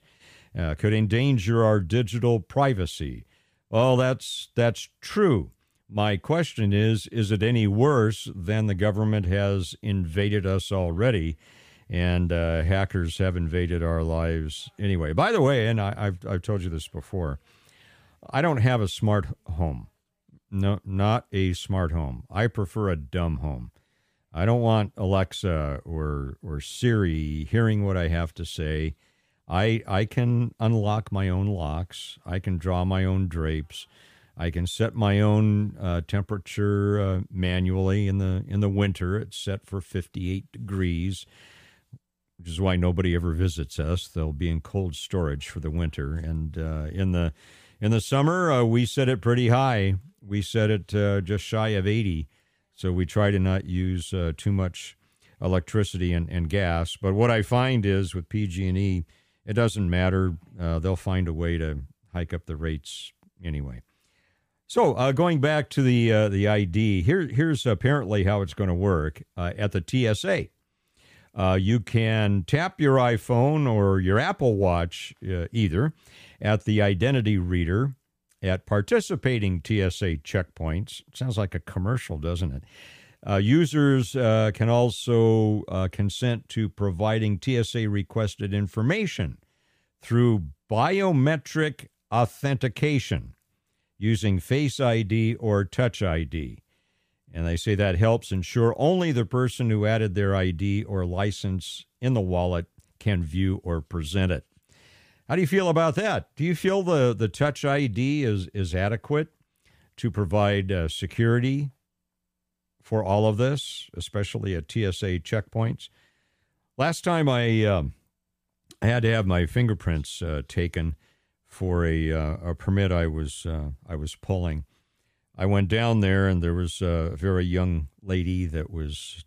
uh, could endanger our digital privacy. Well, that's, that's true. My question is is it any worse than the government has invaded us already? And uh, hackers have invaded our lives anyway. By the way, and I, I've, I've told you this before, I don't have a smart home. No, not a smart home. I prefer a dumb home i don't want alexa or, or siri hearing what i have to say I, I can unlock my own locks i can draw my own drapes i can set my own uh, temperature uh, manually in the, in the winter it's set for 58 degrees which is why nobody ever visits us they'll be in cold storage for the winter and uh, in the in the summer uh, we set it pretty high we set it uh, just shy of 80 so we try to not use uh, too much electricity and, and gas but what i find is with pg&e it doesn't matter uh, they'll find a way to hike up the rates anyway so uh, going back to the, uh, the id here, here's apparently how it's going to work uh, at the tsa uh, you can tap your iphone or your apple watch uh, either at the identity reader at participating TSA checkpoints. It sounds like a commercial, doesn't it? Uh, users uh, can also uh, consent to providing TSA requested information through biometric authentication using Face ID or Touch ID. And they say that helps ensure only the person who added their ID or license in the wallet can view or present it. How do you feel about that? Do you feel the, the touch ID is is adequate to provide uh, security for all of this, especially at TSA checkpoints? Last time I um, I had to have my fingerprints uh, taken for a uh, a permit I was uh, I was pulling. I went down there and there was a very young lady that was